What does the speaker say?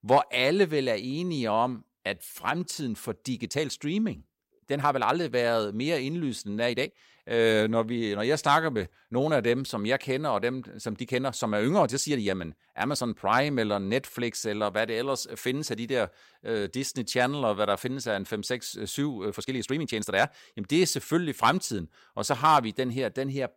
hvor alle vil er enige om, at fremtiden for digital streaming, den har vel aldrig været mere indlysende end er i dag. Øh, når, vi, når jeg snakker med nogle af dem, som jeg kender, og dem, som de kender, som er yngre, så siger de, jamen, Amazon Prime eller Netflix, eller hvad det ellers findes af de der øh, Disney Channel, og hvad der findes af en 5, 6, 7 øh, forskellige streamingtjenester, der er. Jamen, det er selvfølgelig fremtiden. Og så har vi den her, den her